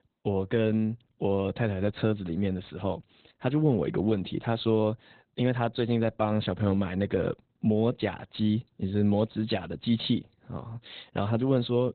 我跟我太太在车子里面的时候，他就问我一个问题，他说，因为他最近在帮小朋友买那个磨甲机，也是磨指甲的机器啊，然后他就问说